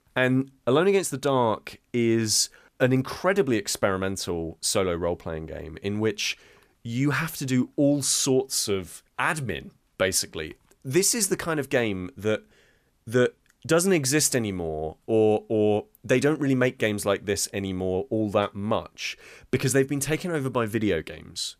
And Alone Against the Dark is an incredibly experimental solo role playing game in which you have to do all sorts of admin. Basically, this is the kind of game that that doesn't exist anymore or, or they don't really make games like this anymore all that much because they've been taken over by video games